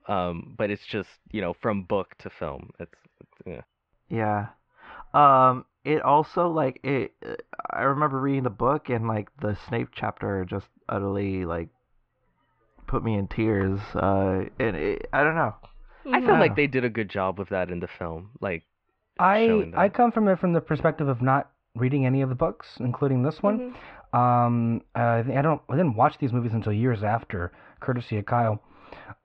Um, but it's just, you know, from book to film, it's, it's yeah, yeah. Um, it also like it. I remember reading the book and like the Snape chapter, just utterly like put me in tears uh and i don't know yeah. i feel like they did a good job with that in the film like i i come from it from the perspective of not reading any of the books including this one mm-hmm. um I, I don't i didn't watch these movies until years after courtesy of kyle